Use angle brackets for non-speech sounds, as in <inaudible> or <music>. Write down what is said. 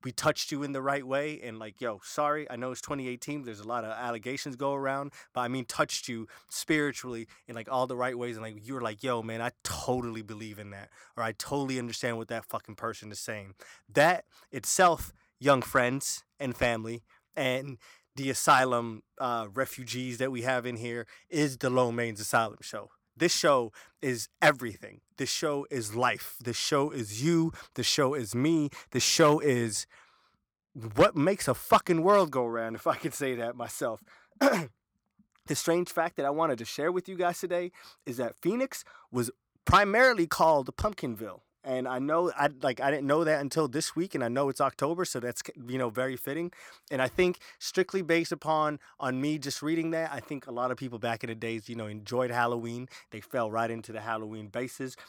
we touched you in the right way and like yo sorry i know it's 2018 there's a lot of allegations go around but i mean touched you spiritually in like all the right ways and like you're like yo man i totally believe in that or i totally understand what that fucking person is saying that itself young friends and family and the asylum uh, refugees that we have in here is the Low Mains Asylum Show. This show is everything. This show is life. This show is you. This show is me. This show is what makes a fucking world go around, if I can say that myself. <clears throat> the strange fact that I wanted to share with you guys today is that Phoenix was primarily called Pumpkinville. And I know I like I didn't know that until this week, and I know it's October, so that's you know very fitting. And I think strictly based upon on me just reading that, I think a lot of people back in the days, you know, enjoyed Halloween. They fell right into the Halloween basis.